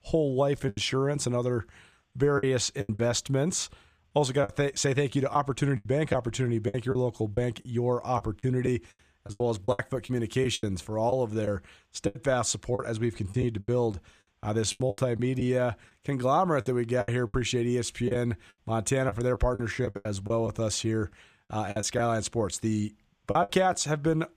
whole life insurance, and other various investments. Also, got to th- say thank you to Opportunity Bank, Opportunity Bank, your local bank, your opportunity, as well as Blackfoot Communications for all of their steadfast support as we've continued to build uh, this multimedia conglomerate that we got here. Appreciate ESPN Montana for their partnership as well with us here uh, at Skyline Sports. The Bobcats have been